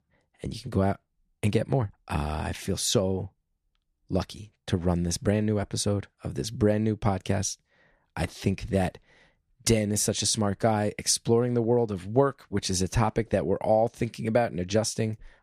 and you can go out and get more uh, i feel so lucky to run this brand new episode of this brand new podcast i think that dan is such a smart guy exploring the world of work which is a topic that we're all thinking about and adjusting